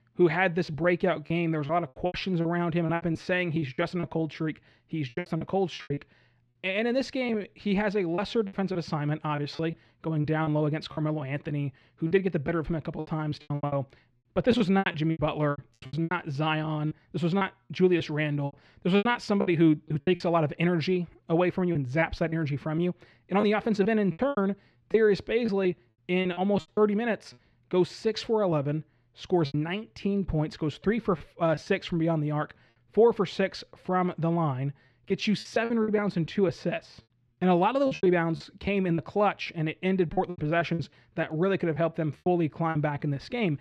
who had this breakout game. There was a lot of questions around him, and I've been saying he's just on a cold streak. He's just on a cold streak. And in this game, he has a lesser defensive assignment, obviously, going down low against Carmelo Anthony, who did get the better of him a couple times down low. But this was not Jimmy Butler, this was not Zion, this was not Julius Randle, this was not somebody who, who takes a lot of energy away from you and zaps that energy from you. And on the offensive end, in turn, Darius Baisley, in almost 30 minutes, goes 6 for 11, scores 19 points, goes 3 for uh, 6 from beyond the arc, 4 for 6 from the line, gets you 7 rebounds and 2 assists. And a lot of those rebounds came in the clutch and it ended Portland possessions that really could have helped them fully climb back in this game.